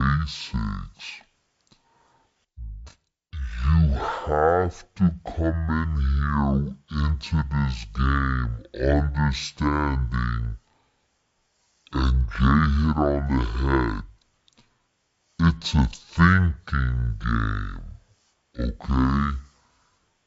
You have to come in here into this game understanding, and Jay hit on the head. It's a thinking game. Okay.